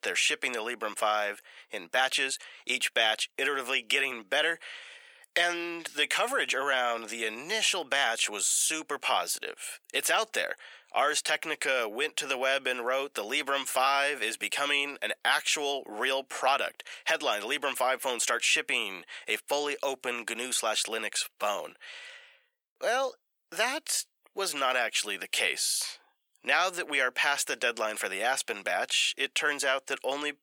they're shipping the Librem 5 in batches, each batch iteratively getting better. And the coverage around the initial batch was super positive. It's out there. Ars Technica went to the web and wrote the Librem 5 is becoming an actual real product. Headline: the Librem 5 phone starts shipping, a fully open GNU/Linux phone. Well, that was not actually the case. Now that we are past the deadline for the Aspen batch, it turns out that only